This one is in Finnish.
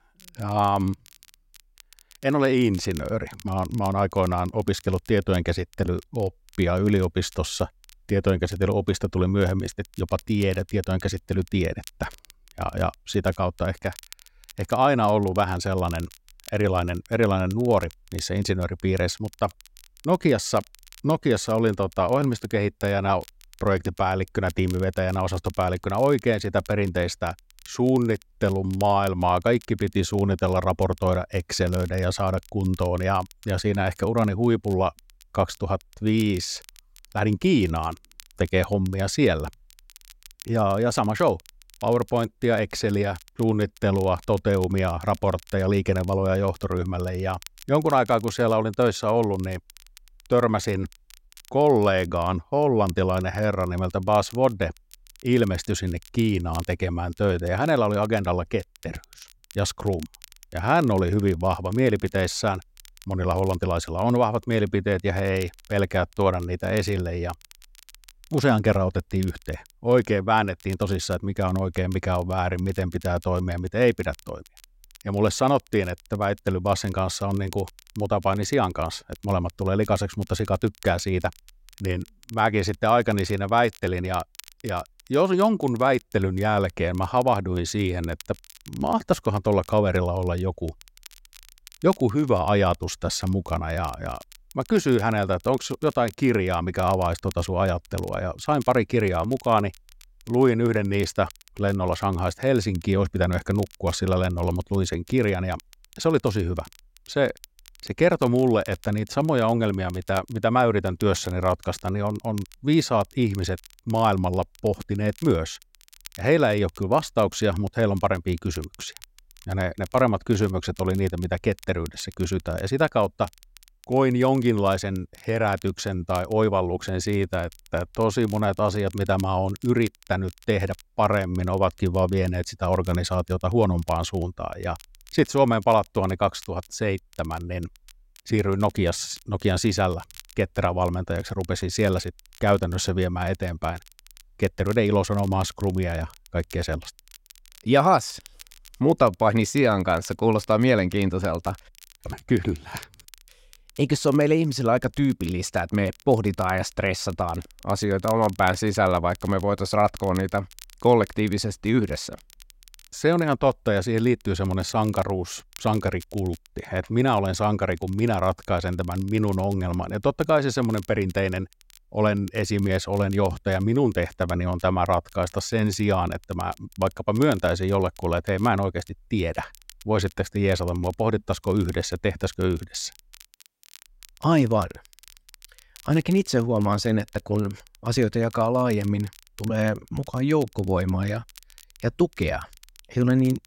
Um, en ole insinööri. Mä oon, mä oon aikoinaan opiskellut tietojenkäsittelyoppia yliopistossa. Tietojenkäsittelyopista tuli myöhemmin jopa jopa tietojenkäsittelytiedettä ja, ja sitä kautta ehkä Ehkä aina ollut vähän sellainen erilainen, erilainen nuori niissä insinööripiireissä, mutta Nokiassa, Nokiassa olin tota ohjelmistokehittäjänä, projektipäällikkönä, tiimivetäjänä, osastopäällikkönä oikein sitä perinteistä suunnittelumaailmaa. Kaikki piti suunnitella, raportoida, excelöidä ja saada kuntoon ja, ja siinä ehkä urani huipulla 2005 lähdin Kiinaan tekee hommia siellä ja, ja sama show. PowerPointia, Exceliä, suunnittelua, toteumia, raportteja, liikennevaloja johtoryhmälle. Ja jonkun aikaa, kun siellä olin töissä ollut, niin törmäsin kollegaan, hollantilainen herra nimeltä Bas Vodde, ilmestyi sinne Kiinaan tekemään töitä. Ja hänellä oli agendalla ketteryys ja scrum. Ja hän oli hyvin vahva mielipiteissään. Monilla hollantilaisilla on vahvat mielipiteet ja he ei pelkää tuoda niitä esille. Ja usean kerran otettiin yhteen. Oikein väännettiin tosissaan, että mikä on oikein, mikä on väärin, miten pitää toimia, miten ei pidä toimia. Ja mulle sanottiin, että väittely Bassin kanssa on niin kuin mutapaini sian kanssa, että molemmat tulee likaiseksi, mutta sika tykkää siitä. Niin mäkin sitten aikani siinä väittelin ja, ja jos jonkun väittelyn jälkeen mä havahduin siihen, että mahtaisikohan tuolla kaverilla olla joku, joku, hyvä ajatus tässä mukana ja, ja Mä kysyin häneltä, että onko jotain kirjaa, mikä avaisi tuota sun ajattelua ja sain pari kirjaa mukaan. Luin yhden niistä lennolla Shanghaista Helsinkiin. olisi pitänyt ehkä nukkua sillä lennolla, mutta luin sen kirjan. Ja se oli tosi hyvä. Se, se kertoi mulle, että niitä samoja ongelmia, mitä, mitä mä yritän työssäni ratkaista, niin on, on viisaat ihmiset maailmalla pohtineet myös. Ja heillä ei ole kyllä vastauksia, mutta heillä on parempia kysymyksiä. Ja ne, ne paremmat kysymykset oli niitä, mitä ketteryydessä kysytään. Ja sitä kautta. Koin jonkinlaisen herätyksen tai oivalluksen siitä, että tosi monet asiat, mitä mä oon yrittänyt tehdä paremmin, ovatkin vaan vieneet sitä organisaatiota huonompaan suuntaan. Sitten Suomeen palattuani niin 2007, niin siirryin Nokiassa, Nokian sisällä ketterän valmentajaksi ja rupesin siellä sit käytännössä viemään eteenpäin ketteryden ilosanomaa, skrumia ja kaikkea sellaista. Jahas, mutapahni niin Sian kanssa kuulostaa mielenkiintoiselta. Kyllä. Eikö se ole meille ihmisillä aika tyypillistä, että me pohditaan ja stressataan asioita oman pään sisällä, vaikka me voitaisiin ratkoa niitä kollektiivisesti yhdessä? Se on ihan totta ja siihen liittyy semmoinen sankaruus, sankarikultti. Että minä olen sankari, kun minä ratkaisen tämän minun ongelman. Ja totta kai se semmoinen perinteinen olen esimies, olen johtaja, minun tehtäväni on tämä ratkaista sen sijaan, että mä vaikkapa myöntäisin jollekulle, että hei mä en oikeasti tiedä. Voisitteko te jeesata mua, pohdittaisiko yhdessä, tehtäiskö yhdessä? Aivan. Ainakin itse huomaan sen, että kun asioita jakaa laajemmin, tulee mukaan joukkovoimaa ja, ja tukea. Ei ole niin